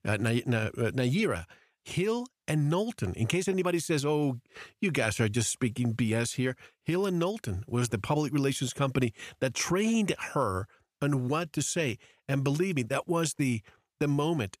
at Ny- at Ny- at Nayira, Hill. And Knowlton. In case anybody says, "Oh, you guys are just speaking BS here," Hill and Knowlton was the public relations company that trained her on what to say. And believe me, that was the the moment